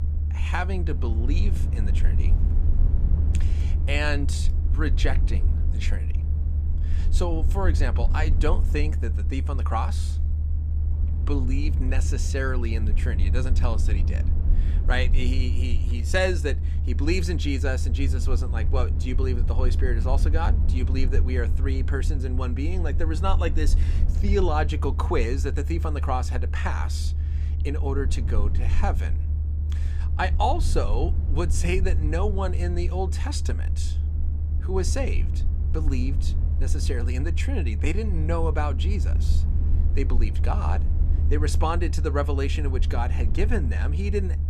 having to believe in the Trinity. And rejecting the Trinity. So, for example, I don't think that the thief on the cross believed necessarily in the Trinity. It doesn't tell us that he did, right? He, he, he says that he believes in Jesus, and Jesus wasn't like, well, do you believe that the Holy Spirit is also God? Do you believe that we are three persons in one being? Like, there was not like this theological quiz that the thief on the cross had to pass in order to go to heaven. I also would say that no one in the Old Testament who was saved believed necessarily in the Trinity. They didn't know about Jesus. They believed God. They responded to the revelation in which God had given them. He didn't